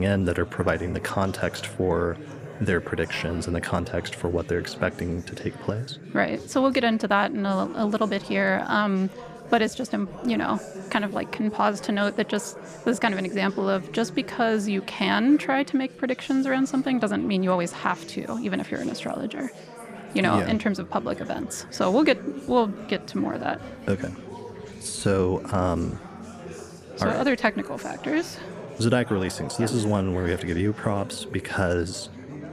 in that are providing the context for their predictions and the context for what they're expecting to take place? Right. So we'll get into that in a, a little bit here. Um, but it's just a, you know, kind of like, can pause to note that just this is kind of an example of just because you can try to make predictions around something doesn't mean you always have to. Even if you're an astrologer, you know, yeah. in terms of public events. So we'll get we'll get to more of that. Okay. So, um, so our other technical factors. Zodiac releasing. So, yeah. this is one where we have to give you props because,